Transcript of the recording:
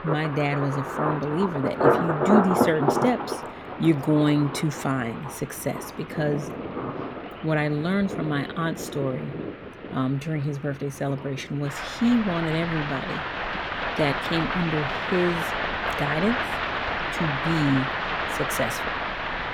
my dad was a firm believer that if you do these certain steps, you're going to find success because. What I learned from my aunt's story um, during his birthday celebration was he wanted everybody that came under his guidance to be successful.